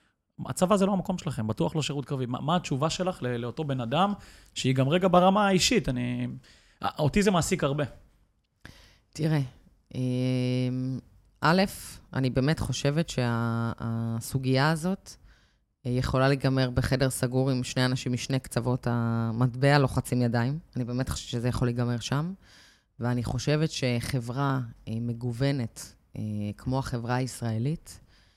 הצבא זה לא המקום שלכם, בטוח לא שירות קרבי. מה, מה התשובה שלך לא, לאותו בן אדם, שהיא גם רגע ברמה האישית, אני... אותי זה מעסיק הרבה. תראה, א', אני באמת חושבת שהסוגיה שה- הזאת יכולה להיגמר בחדר סגור עם שני אנשים משני קצוות המטבע, לוחצים ידיים. אני באמת חושבת שזה יכול להיגמר שם. ואני חושבת שחברה מגוונת, כמו החברה הישראלית,